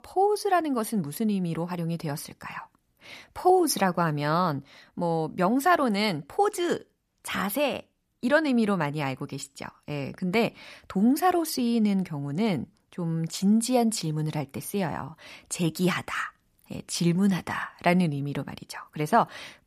pose라는 것은 무슨 의미로 활용이 되었을까요? pose라고 하면, 뭐, 명사로는 pose, 자세, 이런 의미로 많이 알고 계시죠. 예, 근데, 동사로 쓰이는 경우는 좀 진지한 질문을 할때 쓰여요. 제기하다. 질문하다라는 의미로 말이죠. 그래서